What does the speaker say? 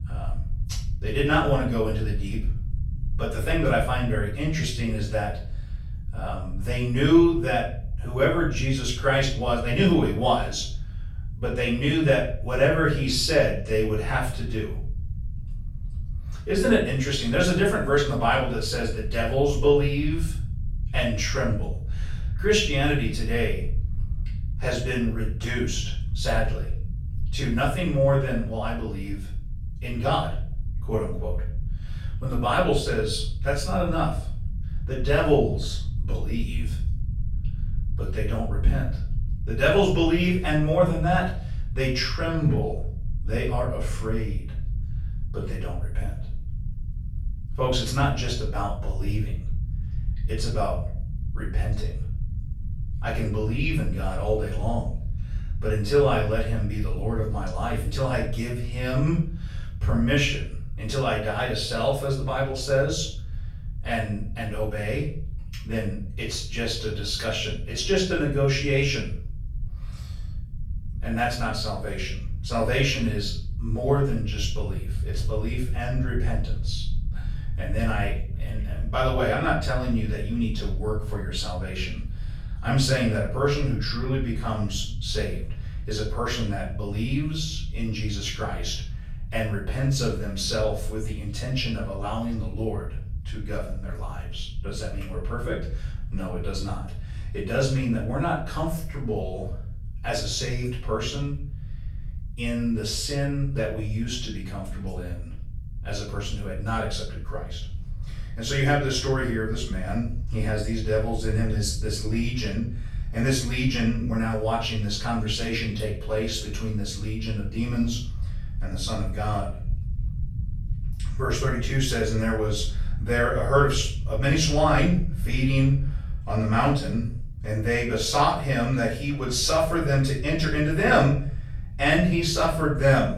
they did not want to go into the deep but the thing that i find very interesting is that um, they knew that. Whoever Jesus Christ was, they knew who He was, but they knew that whatever He said, they would have to do. Isn't it interesting? There's a different verse in the Bible that says, "The devils believe and tremble. Christianity today has been reduced, sadly, to nothing more than, well, I believe in God," quote unquote." When the Bible says, "That's not enough, the devils believe." But they don't repent. The devils believe, and more than that, they tremble. They are afraid, but they don't repent. Folks, it's not just about believing, it's about repenting. I can believe in God all day long, but until I let Him be the Lord of my life, until I give Him permission, until I die to self, as the Bible says, and, and obey, Then it's just a discussion. It's just a negotiation. And that's not salvation. Salvation is more than just belief, it's belief and repentance. And then I, and by the way, I'm not telling you that you need to work for your salvation. I'm saying that a person who truly becomes saved is a person that believes in Jesus Christ and repents of themselves with the intention of allowing the Lord. To govern their lives. Does that mean we're perfect? No, it does not. It does mean that we're not comfortable as a saved person in the sin that we used to be comfortable in as a person who had not accepted Christ. And so you have this story here of this man. He has these devils in him, this, this legion, and this legion, we're now watching this conversation take place between this legion of demons and the Son of God. Verse 32 says and there was there a herd of of many swine feeding on the mountain and they besought him that he would suffer them to enter into them and he suffered them